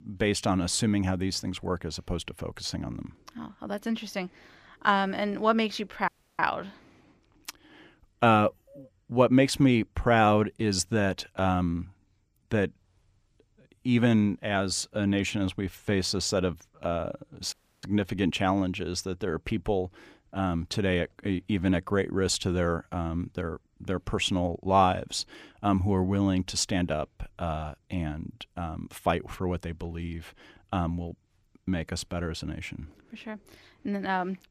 based on assuming how these things work, as opposed to focusing on them. Oh, well, that's interesting. Um, and what makes you proud? Uh, what makes me proud is that, um, that even as a nation, as we face a set of uh, significant challenges, that there are people um, today, at, even at great risk to their, um, their, their personal lives, um, who are willing to stand up uh, and um, fight for what they believe um, will make us better as a nation. For sure. And then um,